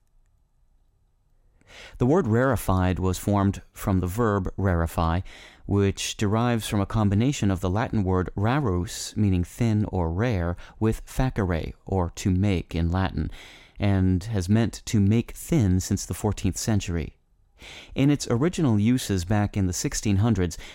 The word rarefied was formed from the verb rarefy, which derives from a combination of the Latin word rarus, meaning thin or rare, with facere, or to make, in Latin, and has meant to make thin since the fourteenth century. In its original uses back in the sixteen hundreds,